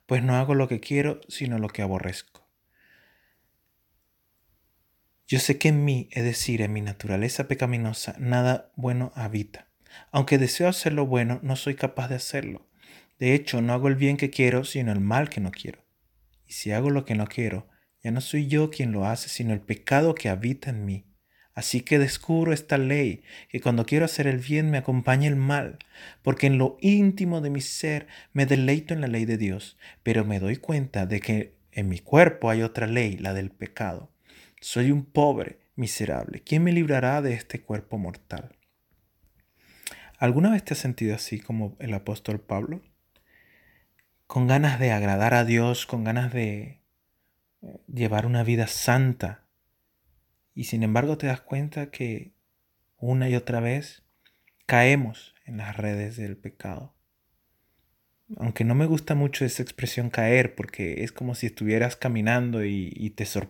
pues no hago lo que quiero sino lo que aborrezco. Yo sé que en mí, es decir, en mi naturaleza pecaminosa, nada bueno habita. Aunque deseo hacer lo bueno, no soy capaz de hacerlo. De hecho, no hago el bien que quiero, sino el mal que no quiero. Y si hago lo que no quiero, ya no soy yo quien lo hace, sino el pecado que habita en mí. Así que descubro esta ley, que cuando quiero hacer el bien me acompaña el mal, porque en lo íntimo de mi ser me deleito en la ley de Dios, pero me doy cuenta de que en mi cuerpo hay otra ley, la del pecado. Soy un pobre, miserable. ¿Quién me librará de este cuerpo mortal? ¿Alguna vez te has sentido así como el apóstol Pablo? Con ganas de agradar a Dios, con ganas de llevar una vida santa. Y sin embargo te das cuenta que una y otra vez caemos en las redes del pecado. Aunque no me gusta mucho esa expresión caer, porque es como si estuvieras caminando y, y te